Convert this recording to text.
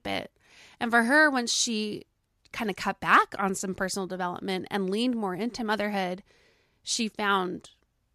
it. And for her, once she kind of cut back on some personal development and leaned more into motherhood, she found